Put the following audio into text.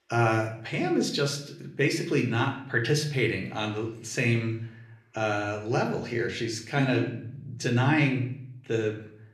uh, Pam is just basically not participating on the same – uh, level here. She's kind of mm-hmm. denying the